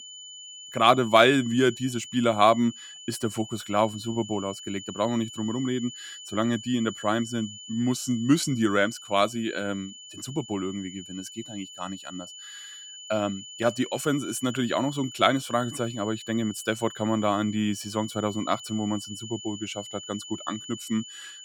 gerade weil wir diese Spieler haben, ist der Fokus klar auf den Super Bowl ausgelegt. Da brauchen wir nicht drum herum reden. Solange die in der Prime sind, müssen, müssen die Rams quasi ähm, den Super Bowl irgendwie gewinnen. Es geht eigentlich gar nicht anders. Ja, die Offense ist natürlich auch noch so ein kleines Fragezeichen, aber ich denke, mit Stafford kann man da an die Saison 2018, wo man es den Super Bowl geschafft hat, ganz gut anknüpfen.